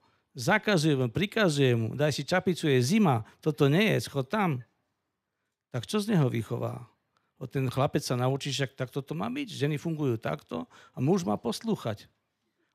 zakazuje mu, prikazuje mu, daj si čapicu, je zima, toto nie je, schod tam. Tak čo z neho vychová? Ten chlapec sa naučí, že takto to má byť, ženy fungujú takto a muž má poslúchať.